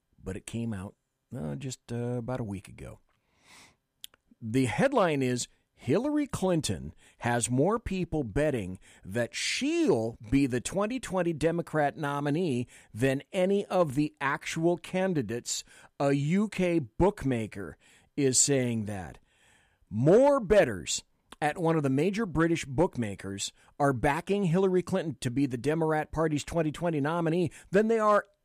but it came out uh, just uh, about a week ago. The headline is Hillary Clinton has more people betting that she'll be the 2020 Democrat nominee than any of the actual candidates. A UK bookmaker is saying that more betters. At one of the major British bookmakers, are backing Hillary Clinton to be the Democrat Party's 2020 nominee than they are